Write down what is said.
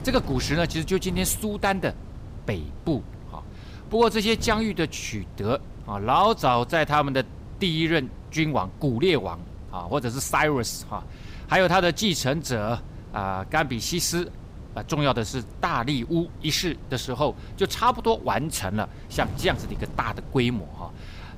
这个古时呢，其实就今天苏丹的北部哈、啊。不过这些疆域的取得啊，老早在他们的第一任君王古列王啊，或者是 Cyrus 哈、啊，还有他的继承者啊，甘比西斯啊，重要的是大力乌一世的时候，就差不多完成了像这样子的一个大的规模哈。啊